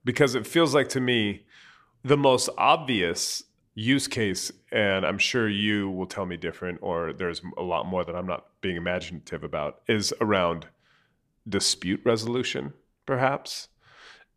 Because it feels like to me the most obvious use case, and I'm sure you will tell me different, or there's a lot more that I'm not being imaginative about, is around dispute resolution, perhaps.